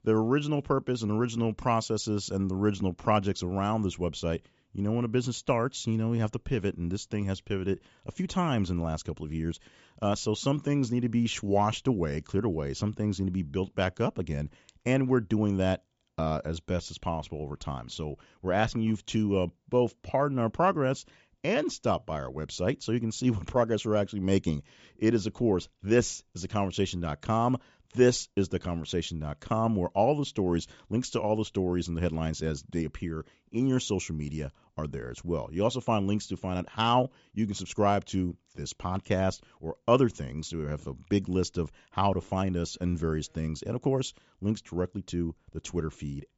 The original purpose and original processes and the original projects around this website. You know, when a business starts, you know, you have to pivot, and this thing has pivoted a few times in the last couple of years. Uh, so some things need to be washed away, cleared away. Some things need to be built back up again, and we're doing that. Uh, as best as possible over time. So, we're asking you to uh, both pardon our progress and stop by our website so you can see what progress we're actually making. It is, of course, this is a conversation.com. This is the conversation.com where all the stories, links to all the stories and the headlines as they appear in your social media are there as well. You also find links to find out how you can subscribe to this podcast or other things. We have a big list of how to find us and various things. And of course, links directly to the Twitter feed